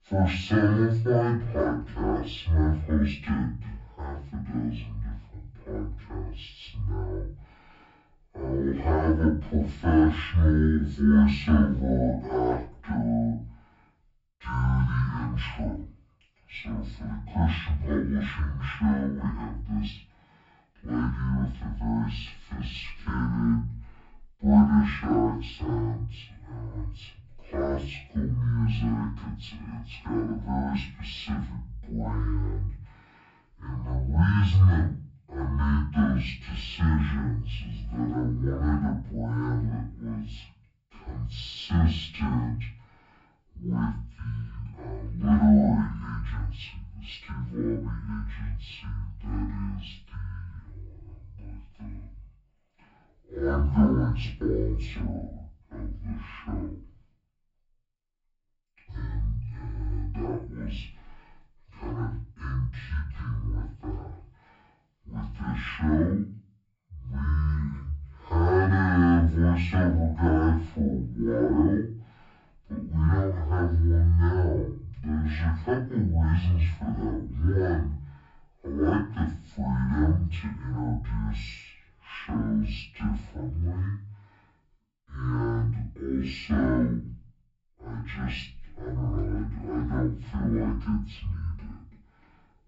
for some of my podcasts, and I've hosted half a dozen different podcasts now, I will have a professional voiceover actor do the intro. So for the Christian Publishing show, we have this lady with a very sophisticated British accent and some classical music. It's, it's got a very specific brand. And the reason that I made those decisions is that I wanted a brand that was consistent with the uh, literary agency, the Steve Lobby agency that is the uh, like the ongoing sponsor of the show. And uh, that was kind of in keeping with that with this show. We had a voiceover guy for a while, but we don't have one now. There's a couple reasons for that. One, I like the freedom to introduce shows differently. And also, I just, I don't know, I don't feel like it's needed.